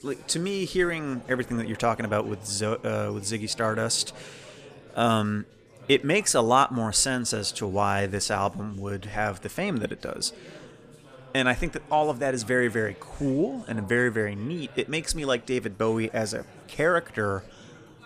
like to me, hearing everything that you're talking about with Zo- uh, with Ziggy Stardust, um, it makes a lot more sense as to why this album would have the fame that it does. And I think that all of that is very, very cool and very, very neat. It makes me like David Bowie as a character